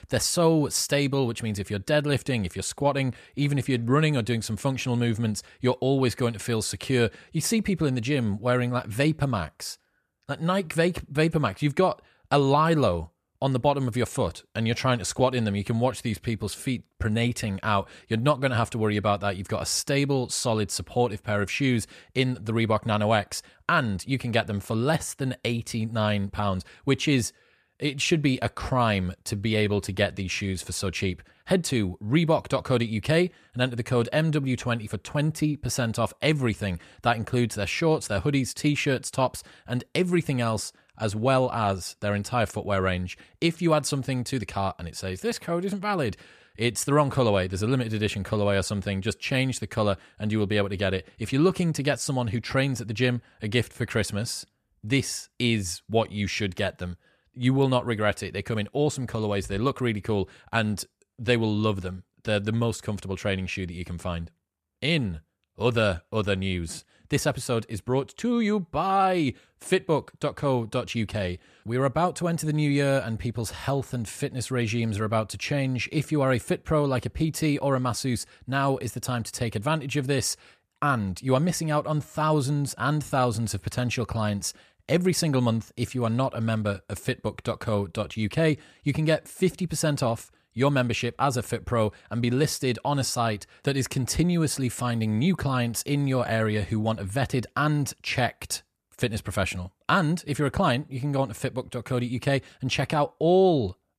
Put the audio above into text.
they're so stable which means if you're deadlifting if you're squatting even if you're running or doing some functional movements you're always going to feel secure you see people in the gym wearing like vapor max like nike v- vapor max you've got a Lilo on the bottom of your foot, and you're trying to squat in them. You can watch these people's feet pronating out. You're not going to have to worry about that. You've got a stable, solid, supportive pair of shoes in the Reebok Nano X, and you can get them for less than £89, which is, it should be a crime to be able to get these shoes for so cheap. Head to reebok.co.uk and enter the code MW20 for 20% off everything that includes their shorts, their hoodies, t shirts, tops, and everything else as well as their entire footwear range if you add something to the cart and it says this code isn't valid it's the wrong colorway there's a limited edition colorway or something just change the color and you will be able to get it if you're looking to get someone who trains at the gym a gift for christmas this is what you should get them you will not regret it they come in awesome colorways they look really cool and they will love them they're the most comfortable training shoe that you can find in other other news. This episode is brought to you by fitbook.co.uk. We are about to enter the new year and people's health and fitness regimes are about to change. If you are a fit pro like a PT or a masseuse, now is the time to take advantage of this and you are missing out on thousands and thousands of potential clients every single month if you are not a member of fitbook.co.uk. You can get 50% off Your membership as a fit pro and be listed on a site that is continuously finding new clients in your area who want a vetted and checked fitness professional. And if you're a client, you can go onto fitbook.co.uk and check out all.